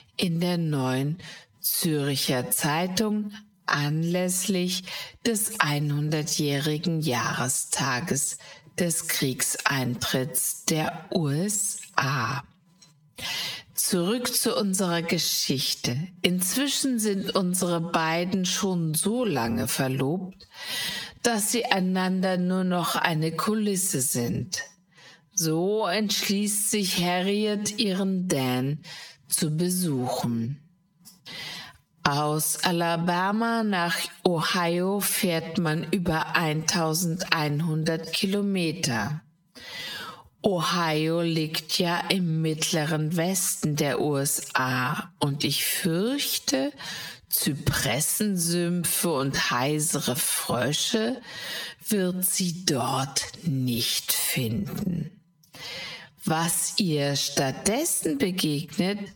in der neuen Zürcher Zeitung anlässlich des 100-jährigen Jahrestages des Kriegseintritts der USA. Zurück zu unserer Geschichte. Inzwischen sind unsere beiden schon so lange verlobt, dass sie einander nur noch eine Kulisse sind. So entschließt sich Harriet ihren Dan zu besuchen. Aus Alabama nach Ohio fährt man über 1100 Kilometer. Ohio liegt ja im mittleren Westen der USA und ich fürchte, Zypressensümpfe und heisere Frösche wird sie dort nicht finden. Was ihr stattdessen begegnet,